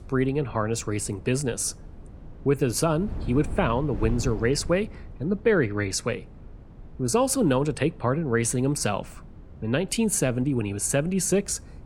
breeding and harness racing business. With his son, he would found the Windsor Raceway and the Berry Raceway. He was also known to take part in racing himself. In 1970, when he was 76.